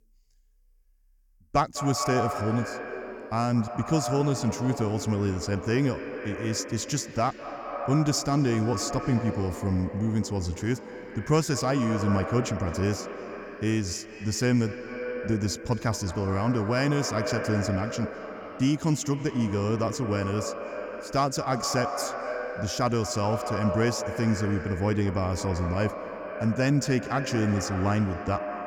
back to a state of wholeness. And because wholeness and truth are ultimately the same thing, it, it's, it's just that understanding what's stopping people from moving towards the truth. The process I use in my coaching practice is the same that. That this podcast is built around awareness, acceptance, and action. Deconstruct the ego, that's awareness. Start to accept the shadow self to embrace the things that we've been avoiding about ourselves in life, and then take action that's aligned with that.